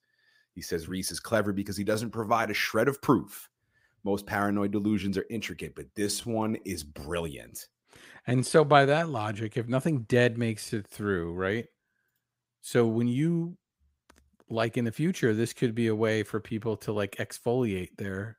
He says Reese is clever because he doesn't provide a shred of proof. Most paranoid delusions are intricate, but this one is brilliant. And so, by that logic, if nothing dead makes it through, right? So, when you like in the future, this could be a way for people to like exfoliate their